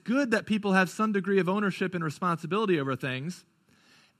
good that people have some degree of ownership and responsibility over things,